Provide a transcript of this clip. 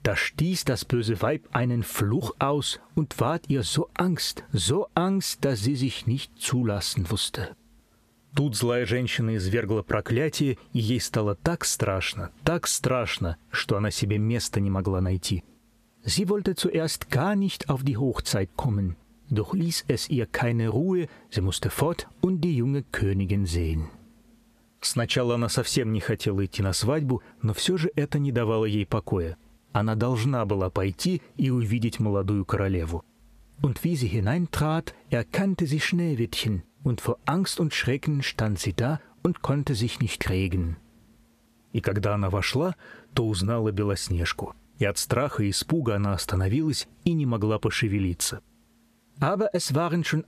Da stieß das böse Weib einen Fluch aus und ward ihr so Angst, so Angst, dass sie sich nicht zulassen wusste. Тут злая женщина извергла проклятие, и ей стало так страшно, так страшно, что она себе места не могла найти. Sie wollte zuerst gar nicht auf die Hochzeit kommen, doch ließ es ihr keine Ruhe, sie musste fort und die junge Königin sehen. Сначала она совсем не хотела идти на свадьбу, но все же это не давало ей покоя. Она должна была пойти и увидеть молодую королеву. Und wie sie hineintrat, erkannte sie Schneewittchen, und vor Angst und Schrecken stand sie da und konnte sich nicht regen. И когда она вошла, то узнала Белоснежку, и от страха и испуга она остановилась и не могла пошевелиться. Aber es waren schon